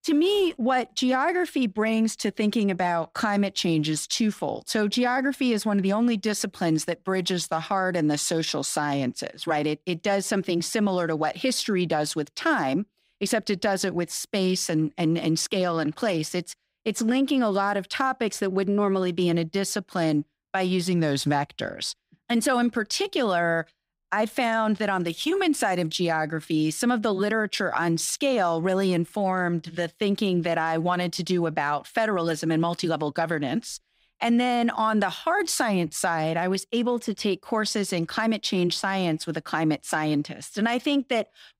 To me, what geography brings to thinking about climate change is twofold. So geography is one of the only disciplines that bridges the heart and the social sciences, right? It it does something similar to what history does with time, except it does it with space and and, and scale and place. It's it's linking a lot of topics that wouldn't normally be in a discipline. By using those vectors. And so, in particular, I found that on the human side of geography, some of the literature on scale really informed the thinking that I wanted to do about federalism and multi level governance. And then on the hard science side, I was able to take courses in climate change science with a climate scientist. And I think that